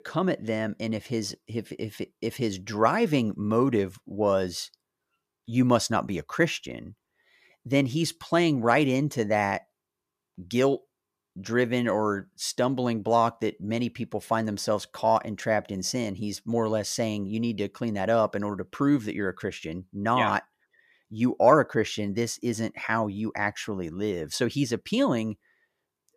come at them and if his if, if if his driving motive was you must not be a Christian, then he's playing right into that guilt-driven or stumbling block that many people find themselves caught and trapped in sin. He's more or less saying you need to clean that up in order to prove that you're a Christian, not yeah. You are a Christian. This isn't how you actually live. So he's appealing